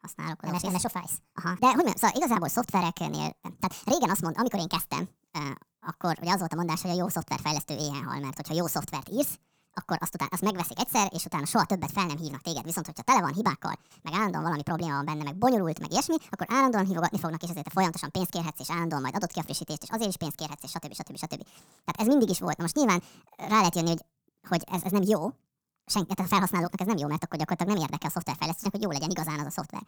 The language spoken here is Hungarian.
használok. Az nem Office. Nem lesz, nem lesz, Aha. De hogy mondjam, szóval igazából szoftvereknél, tehát régen azt mond, amikor én kezdtem akkor ugye az volt a mondás, hogy a jó szoftver fejlesztő éhen hal, mert hogyha jó szoftvert írsz, akkor azt, utána, azt megveszik egyszer, és utána soha többet fel nem hívnak téged. Viszont hogyha tele van hibákkal, meg állandóan valami probléma van benne, meg bonyolult, meg ilyesmi, akkor állandóan hívogatni fognak, és ezért te folyamatosan pénzt kérhetsz, és állandóan majd adott ki a frissítést, és azért is pénzt kérhetsz, és stb. stb. stb. Tehát ez mindig is volt. Na most nyilván rá lehet jönni, hogy hogy ez, ez, nem jó, Sen, tehát a felhasználóknak ez nem jó, mert akkor gyakorlatilag nem érdeke a szoftverfejlesztőnek, hogy jó legyen igazán az a szoftver.